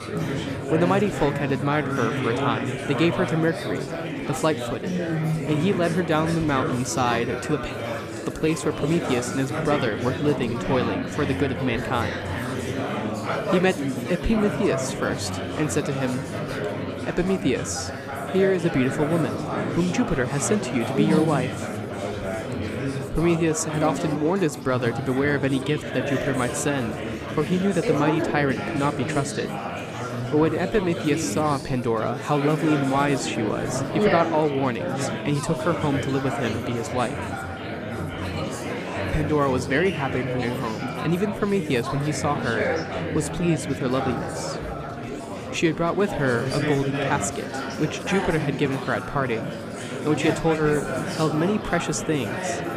When the mighty folk had admired her for a time, they gave her to Mercury, the flight footed, and he led her down the mountainside to the to the place where prometheus and his brother were living and toiling for the good of mankind he met epimetheus first and said to him epimetheus here is a beautiful woman whom jupiter has sent to you to be your wife prometheus had often warned his brother to beware of any gift that jupiter might send for he knew that the mighty tyrant could not be trusted but when epimetheus saw pandora how lovely and wise she was he forgot all warnings and he took her home to live with him and be his wife Pandora was very happy in her new home, and even Prometheus, when he saw her, was pleased with her loveliness. She had brought with her a golden casket, which Jupiter had given her at parting, and which he had told her held many precious things,